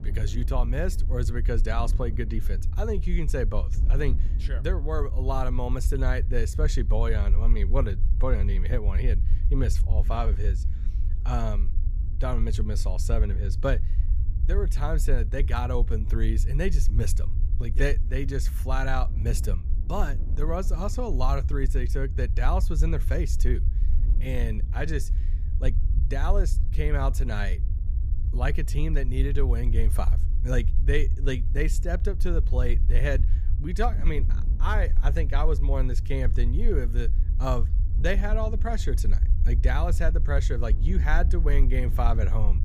because Utah missed or is it because Dallas played good defense? I think you can say both. I think sure. there were a lot of moments tonight that especially boy I mean, what did boy even hit one? He had, he missed all five yeah. of his, um, Donovan Mitchell missed all seven of his, but there were times that they got open threes and they just missed them. Like yeah. they, they just flat out missed them. But there was also a lot of threes. They took that Dallas was in their face too and i just like dallas came out tonight like a team that needed to win game 5 like they like they stepped up to the plate they had we talked i mean i i think i was more in this camp than you of the of they had all the pressure tonight like dallas had the pressure of like you had to win game 5 at home